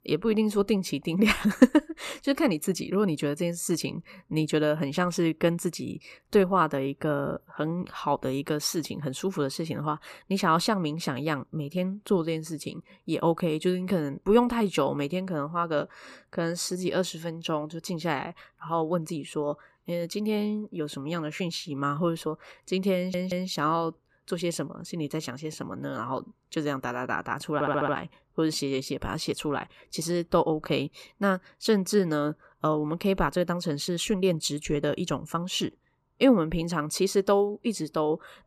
也不一定说定期定量 ，就看你自己。如果你觉得这件事情，你觉得很像是跟自己对话的一个很好的一个事情，很舒服的事情的话，你想要像冥想一样每天做这件事情也 OK。就是你可能不用太久，每天可能花个可能十几二十分钟就静下来，然后问自己说：呃、今天有什么样的讯息吗？或者说今天想要。做些什么？心里在想些什么呢？然后就这样打打打打出来，或者写写写把它写出来，其实都 OK。那甚至呢，呃，我们可以把这个当成是训练直觉的一种方式，因为我们平常其实都一直都